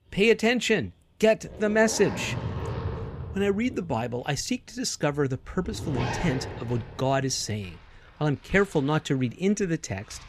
Pay attention! Get the message! When I read the Bible, I seek to discover the purposeful intent of what God is saying. While I'm careful not to read into the text,